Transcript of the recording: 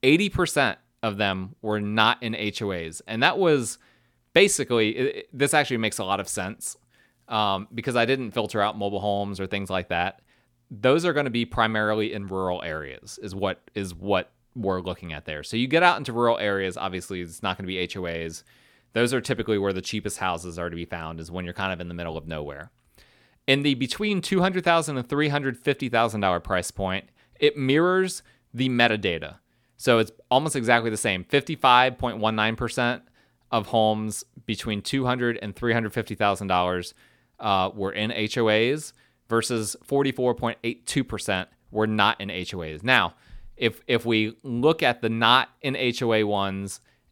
80% of them were not in HOAs. And that was basically, it, it, this actually makes a lot of sense um, because I didn't filter out mobile homes or things like that. Those are going to be primarily in rural areas is what is what, we're looking at there so you get out into rural areas obviously it's not going to be hoas those are typically where the cheapest houses are to be found is when you're kind of in the middle of nowhere in the between 200,000 and 350,000 price point it mirrors the metadata so it's almost exactly the same 55.19 percent of homes between 200 and 350,000 dollars uh, were in hoas versus 44.82 percent were not in hoas now if, if we look at the not in HOA ones